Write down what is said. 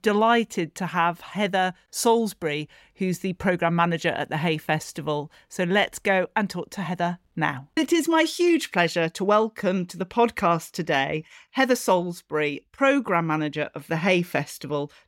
delighted to have Heather Salisbury, who's the programme manager at the Hay Festival. So let's go and talk to Heather now. It is my huge pleasure to welcome to the podcast today Heather Salisbury, programme manager of the Hay Festival,